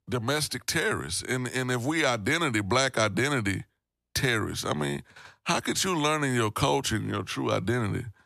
domestic terrorists. And and if we identity, black identity, terrorists. I mean, how could you learn in your culture and your true identity